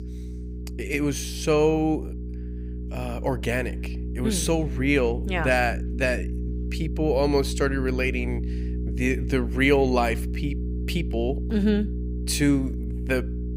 it was so uh organic it was mm. so real yeah. that that people almost started relating the the real life pe- people mm-hmm. to the